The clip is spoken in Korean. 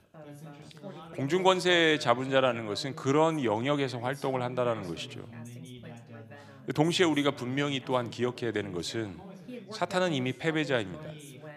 공중권세의 자분자라는 것은 그런 영역에서 활동을 한다라는 것이죠. 동시에 우리가 분명히 또한 기억해야 되는 것은 사탄은 이미 패배자입니다.